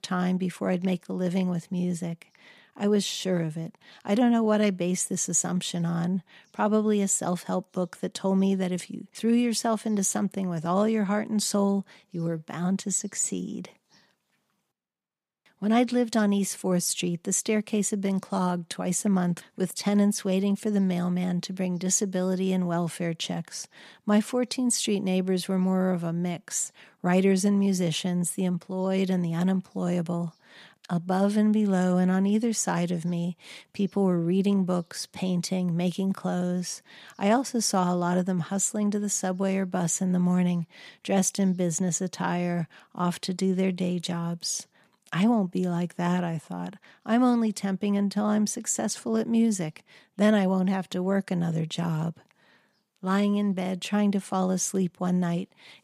time before I'd make a living with music. I was sure of it. I don't know what I based this assumption on. Probably a self help book that told me that if you threw yourself into something with all your heart and soul, you were bound to succeed. When I'd lived on East 4th Street, the staircase had been clogged twice a month with tenants waiting for the mailman to bring disability and welfare checks. My 14th Street neighbors were more of a mix writers and musicians, the employed and the unemployable. Above and below and on either side of me, people were reading books, painting, making clothes. I also saw a lot of them hustling to the subway or bus in the morning, dressed in business attire, off to do their day jobs. I won't be like that I thought. I'm only temping until I'm successful at music. Then I won't have to work another job. Lying in bed trying to fall asleep one night,